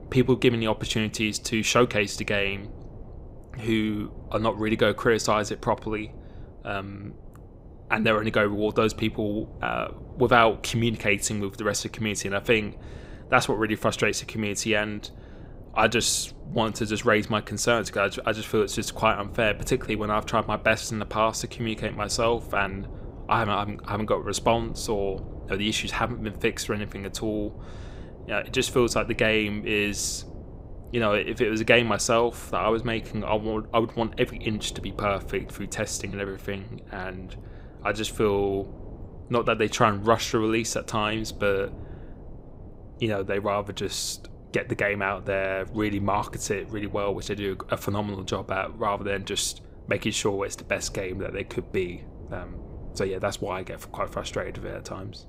people given the opportunities to showcase the game who are not really going to criticise it properly. Um, and they're only going to reward those people uh, without communicating with the rest of the community. and i think that's what really frustrates the community. and i just want to just raise my concerns because i just feel it's just quite unfair, particularly when i've tried my best in the past to communicate myself and i haven't, I haven't, I haven't got a response or you know, the issues haven't been fixed or anything at all. Yeah, it just feels like the game is, you know, if it was a game myself that I was making, I would, I would want every inch to be perfect through testing and everything. And I just feel not that they try and rush the release at times, but, you know, they rather just get the game out there, really market it really well, which they do a phenomenal job at, rather than just making sure it's the best game that they could be. Um, so, yeah, that's why I get quite frustrated with it at times